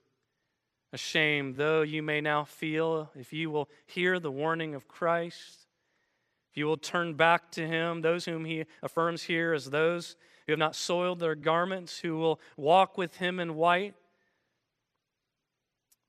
ashamed, though you may now feel, if you will hear the warning of Christ, if you will turn back to him, those whom he affirms here as those who have not soiled their garments, who will walk with him in white.